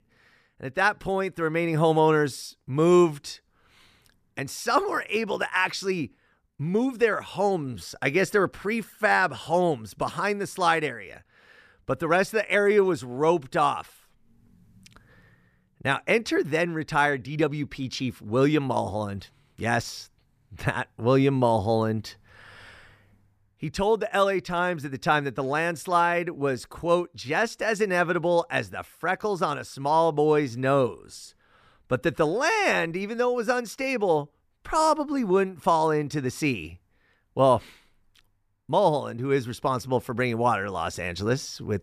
And at that point, the remaining homeowners moved, and some were able to actually. Move their homes, I guess they were prefab homes behind the slide area, but the rest of the area was roped off. Now enter then retired DWP chief William Mulholland. Yes, that William Mulholland. He told the LA Times at the time that the landslide was, quote, just as inevitable as the freckles on a small boy's nose, but that the land, even though it was unstable, Probably wouldn't fall into the sea. Well, Mulholland, who is responsible for bringing water to Los Angeles